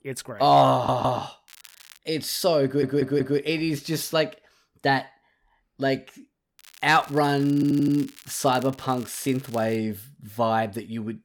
in, it's great. Oh it's so good. It is just like that like outrun cyberpunk synthwave vibe that you would